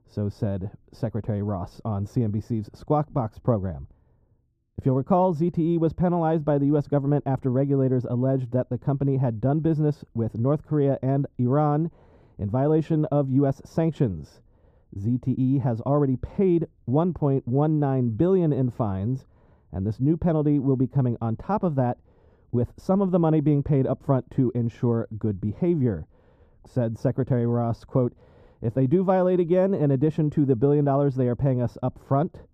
so said Secretary Ross on CNBC's Squawk Box program if you'll recall zte was penalized by the u.s. government after regulators alleged that the company had done business with north korea and iran in violation of u.s. sanctions. zte has already paid $1.19 billion in fines, and this new penalty will be coming on top of that, with some of the money being paid up front to ensure good behavior, said secretary ross. quote, if they do violate again, in addition to the billion dollars they are paying us up front,